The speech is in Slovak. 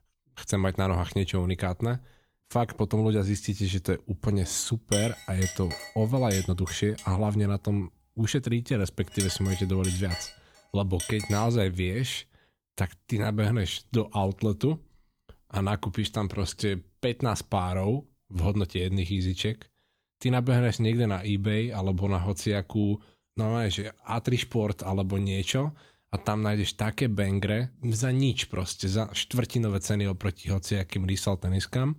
chcem mať na nohách niečo unikátne. Fakt, potom ľudia zistíte, že to je úplne super a je to oveľa jednoduchšie a hlavne na tom ušetríte, respektíve si môžete dovoliť viac. Lebo keď naozaj vieš, tak ty nabehneš do outletu, a nakúpiš tam proste 15 párov v hodnote jedných iziček, ty nabehneš niekde na eBay alebo na hociakú, no ne, že A3 Sport alebo niečo a tam nájdeš také bengre za nič proste, za štvrtinové ceny oproti hociakým Rysal teniskám